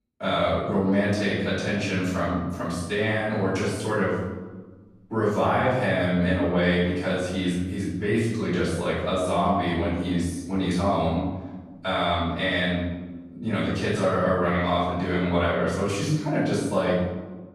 romantic attention from from Stan, or just sort of revive him in a way because he's he's basically just like a zombie when he's when he's home, um, and you know the kids are are running off and doing whatever. So she's kind of just like.